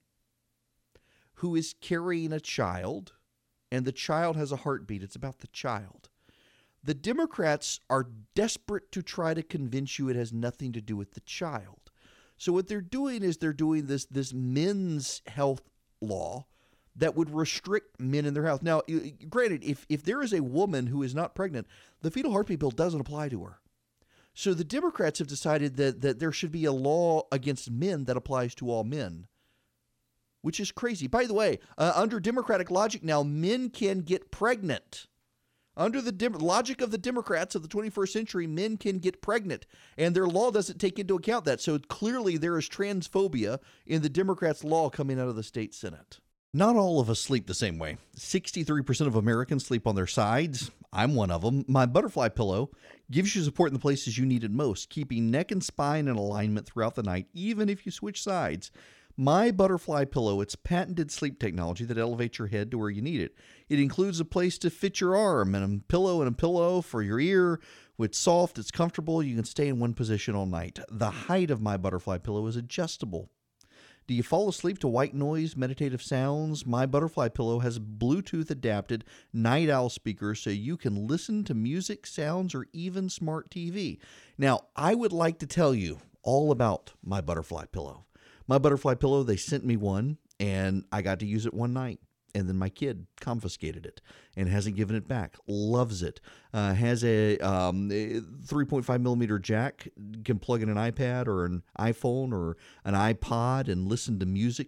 who is carrying a child and the child has a heartbeat. It's about the child. The Democrats are desperate to try to convince you it has nothing to do with the child. So what they're doing is they're doing this, this men's health law that would restrict men in their health. Now, granted, if, if there is a woman who is not pregnant, the fetal heartbeat bill doesn't apply to her. So, the Democrats have decided that, that there should be a law against men that applies to all men, which is crazy. By the way, uh, under Democratic logic now, men can get pregnant. Under the dem- logic of the Democrats of the 21st century, men can get pregnant, and their law doesn't take into account that. So, clearly, there is transphobia in the Democrats' law coming out of the state Senate. Not all of us sleep the same way. 63% of Americans sleep on their sides. I'm one of them. My butterfly pillow gives you support in the places you need it most, keeping neck and spine in alignment throughout the night, even if you switch sides. My butterfly pillow, it's patented sleep technology that elevates your head to where you need it. It includes a place to fit your arm and a pillow and a pillow for your ear. It's soft, it's comfortable, you can stay in one position all night. The height of my butterfly pillow is adjustable. Do you fall asleep to white noise, meditative sounds? My butterfly pillow has bluetooth adapted night owl speaker so you can listen to music, sounds or even smart TV. Now, I would like to tell you all about my butterfly pillow. My butterfly pillow, they sent me one and I got to use it one night and then my kid confiscated it and hasn't given it back loves it uh, has a um, 3.5 millimeter jack can plug in an ipad or an iphone or an ipod and listen to